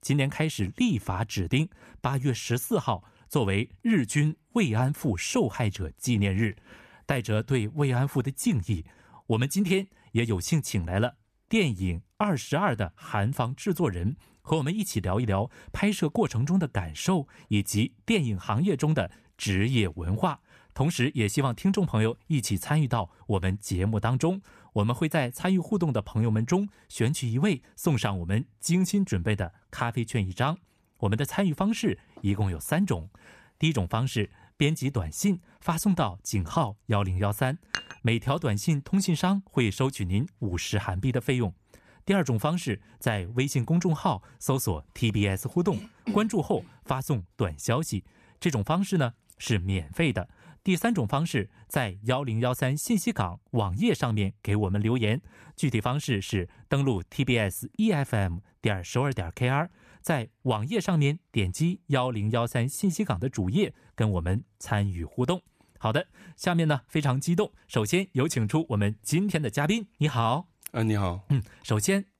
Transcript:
今年开始立法，指定八月十四号作为日军慰安妇受害者纪念日。带着对慰安妇的敬意，我们今天也有幸请来了电影《二十二》的韩方制作人。和我们一起聊一聊拍摄过程中的感受，以及电影行业中的职业文化。同时，也希望听众朋友一起参与到我们节目当中。我们会在参与互动的朋友们中选取一位，送上我们精心准备的咖啡券一张。我们的参与方式一共有三种：第一种方式，编辑短信发送到井号幺零幺三，每条短信通信商会收取您五十韩币的费用。第二种方式，在微信公众号搜索 “TBS 互动”，关注后发送短消息。这种方式呢是免费的。第三种方式，在幺零幺三信息港网页上面给我们留言。具体方式是登录 TBS EFM 点十二点 KR，在网页上面点击幺零幺三信息港的主页，跟我们参与互动。好的，下面呢非常激动，首先有请出我们今天的嘉宾，你好。嗯、呃，你好。嗯，首先